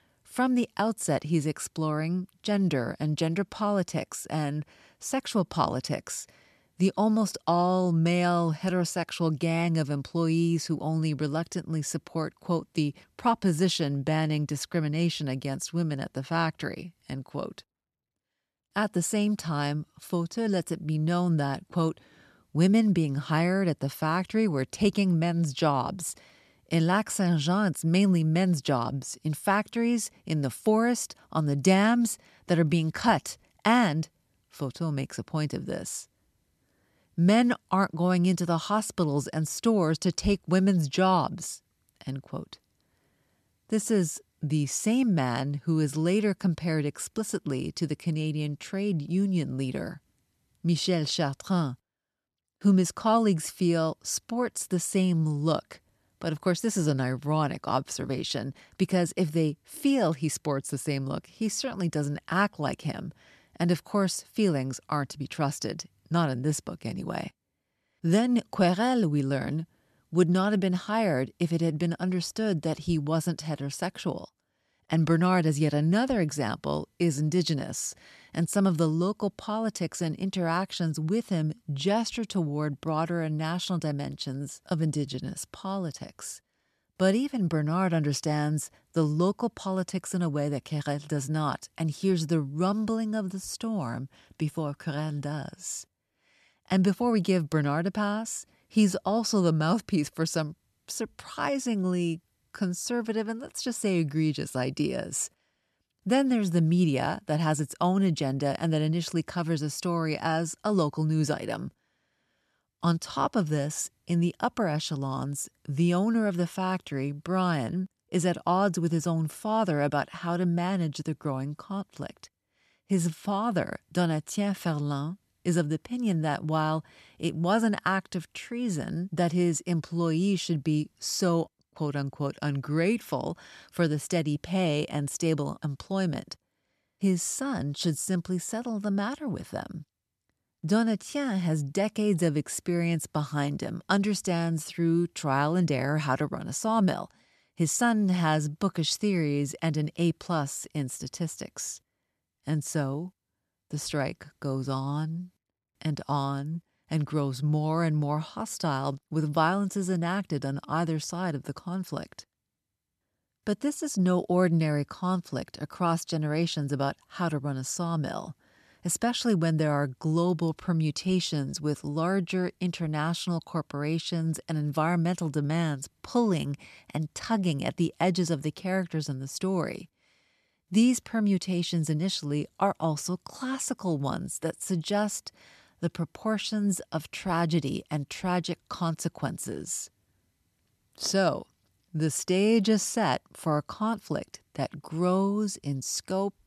From the outset, he's exploring gender and gender politics and sexual politics the almost all male heterosexual gang of employees who only reluctantly support, quote, the proposition banning discrimination against women at the factory, end quote. at the same time, photo lets it be known that, quote, women being hired at the factory were taking men's jobs. in lac saint jean, it's mainly men's jobs, in factories, in the forest, on the dams that are being cut, and photo makes a point of this. Men aren't going into the hospitals and stores to take women's jobs end quote." This is the same man who is later compared explicitly to the Canadian trade union leader, Michel Chartrand, whom his colleagues feel sports the same look. But of course this is an ironic observation, because if they feel he sports the same look, he certainly doesn't act like him, and of course, feelings aren't to be trusted. Not in this book, anyway. Then Querel, we learn, would not have been hired if it had been understood that he wasn't heterosexual. And Bernard, as yet another example, is indigenous, and some of the local politics and interactions with him gesture toward broader and national dimensions of indigenous politics. But even Bernard understands the local politics in a way that Querel does not and hears the rumbling of the storm before Querel does. And before we give Bernard a pass, he's also the mouthpiece for some surprisingly conservative and let's just say egregious ideas. Then there's the media that has its own agenda and that initially covers a story as a local news item. On top of this, in the upper echelons, the owner of the factory, Brian, is at odds with his own father about how to manage the growing conflict. His father, Donatien Ferlin, Is of the opinion that while it was an act of treason that his employee should be so quote unquote ungrateful for the steady pay and stable employment, his son should simply settle the matter with them. Donatien has decades of experience behind him, understands through trial and error how to run a sawmill. His son has bookish theories and an A plus in statistics. And so the strike goes on. And on, and grows more and more hostile with violences enacted on either side of the conflict. But this is no ordinary conflict across generations about how to run a sawmill, especially when there are global permutations with larger international corporations and environmental demands pulling and tugging at the edges of the characters in the story. These permutations initially are also classical ones that suggest. The proportions of tragedy and tragic consequences. So, the stage is set for a conflict that grows in scope